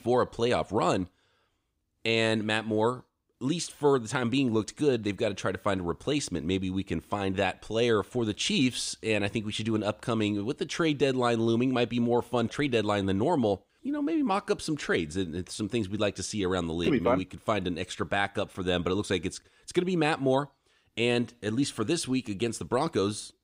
for a playoff run. And Matt Moore. At least for the time being looked good, they've got to try to find a replacement. Maybe we can find that player for the Chiefs, and I think we should do an upcoming with the trade deadline looming, might be more fun trade deadline than normal, you know, maybe mock up some trades and some things we'd like to see around the league. Maybe I mean, we could find an extra backup for them, but it looks like it's it's gonna be Matt Moore. And at least for this week against the Broncos,